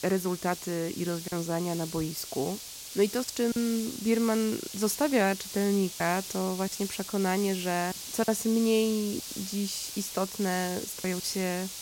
rezultaty i rozwiązania na boisku. No i to, z czym Birman zostawia czytelnika, to właśnie przekonanie, że coraz mniej dziś istotne stają się